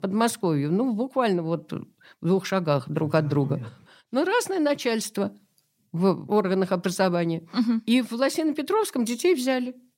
под Москвой, ну, буквально вот в двух шагах друг да, от друга. Да, да. Но разное начальство, в органах образования uh-huh. и в Ласино Петровском детей взяли